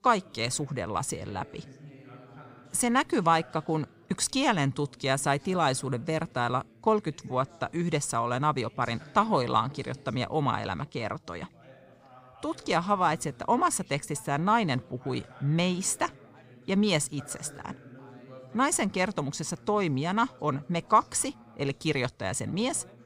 kaikkea suhdella läpi. Se näkyy vaikka, kun yksi kielen tutkija sai tilaisuuden vertailla 30 vuotta yhdessä olevan avioparin tahoillaan kirjoittamia omaelämäkertoja. Tutkija havaitsi, että omassa tekstissään nainen puhui meistä ja mies itsestään. Naisen kertomuksessa toimijana on me kaksi, eli kirjoittaja sen mies.